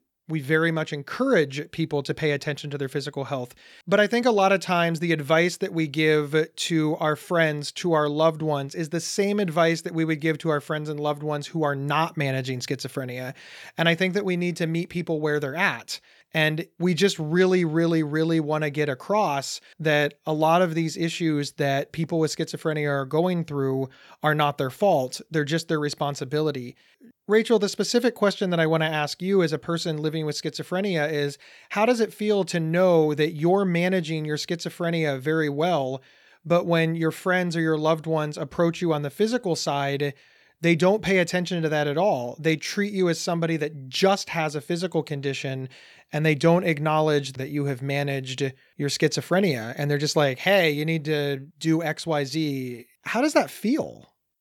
we very much encourage people to pay attention to their physical health. But I think a lot of times the advice that we give to our friends, to our loved ones, is the same advice that we would give to our friends and loved ones who are not managing schizophrenia. And I think that we need to meet people where they're at. And we just really, really, really want to get across that a lot of these issues that people with schizophrenia are going through are not their fault, they're just their responsibility. Rachel, the specific question that I want to ask you as a person living with schizophrenia is How does it feel to know that you're managing your schizophrenia very well, but when your friends or your loved ones approach you on the physical side, they don't pay attention to that at all? They treat you as somebody that just has a physical condition and they don't acknowledge that you have managed your schizophrenia. And they're just like, Hey, you need to do X, Y, Z. How does that feel?